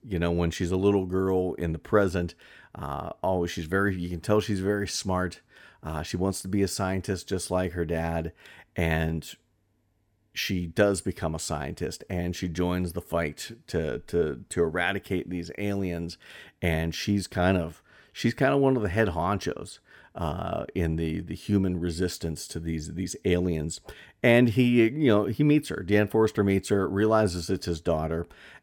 you know when she's a little girl in the present always uh, oh, she's very you can tell she's very smart uh, she wants to be a scientist just like her dad and she does become a scientist and she joins the fight to to to eradicate these aliens. And she's kind of she's kind of one of the head honchos uh, in the, the human resistance to these these aliens. And he you know he meets her. Dan Forrester meets her, realizes it's his daughter.